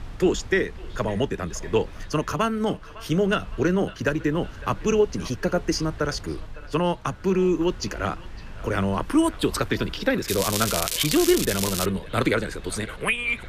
通して、カバンを持ってたんですけど、そのカバンの紐が、俺の左手のアップルウォッチに引っかかってしまったらしく、そのアップルウォッチから、これあの、アップルウォッチを使ってる人に聞きたいんですけど、あの、なんか、非常ベルみたいなものが鳴るの、鳴る時あるじゃないですか、突然、おいー